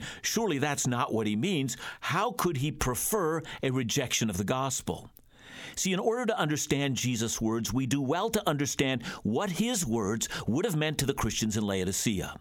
surely that's not what he means. How could he prefer a rejection of the gospel? See, in order to understand Jesus' words, we do well to understand what his words would have meant to the Christians in Laodicea.